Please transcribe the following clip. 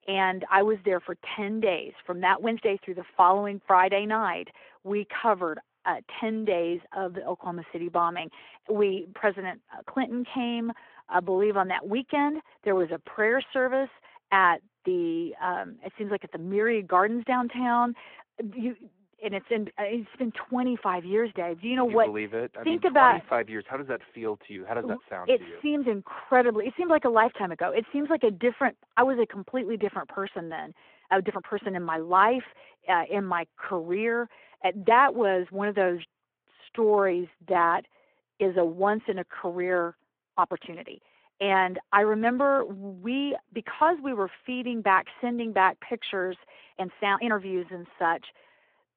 and I was there for ten days, from that Wednesday through the following Friday night. We covered. Uh, 10 days of the Oklahoma City bombing we President uh, Clinton came I believe on that weekend there was a prayer service at the um, it seems like at the Myriad Gardens downtown you and it's in it's been 25 years Dave do you know Can you what you believe it I Think mean about, 25 years how does that feel to you how does that sound w- it to seems you? incredibly it seems like a lifetime ago it seems like a different I was a completely different person then a different person in my life uh, in my career and that was one of those stories that is a once in a career opportunity and i remember we because we were feeding back sending back pictures and sound interviews and such